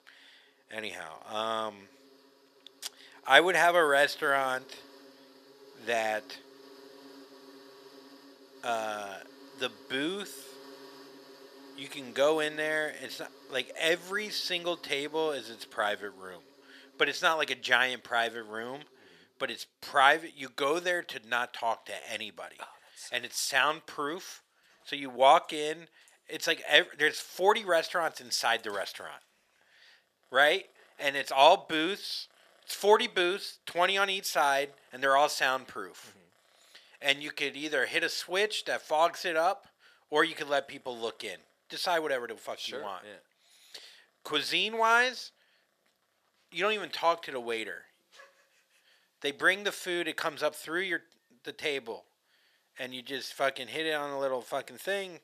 anyhow. Um I would have a restaurant that uh the booth you can go in there. It's not like every single table is its private room, but it's not like a giant private room, mm-hmm. but it's private. You go there to not talk to anybody oh, and it's soundproof. So you walk in, it's like every, there's 40 restaurants inside the restaurant, right? And it's all booths. It's 40 booths, 20 on each side, and they're all soundproof. Mm-hmm. And you could either hit a switch that fogs it up or you could let people look in decide whatever the fuck sure. you want yeah. cuisine wise you don't even talk to the waiter they bring the food it comes up through your the table and you just fucking hit it on a little fucking thing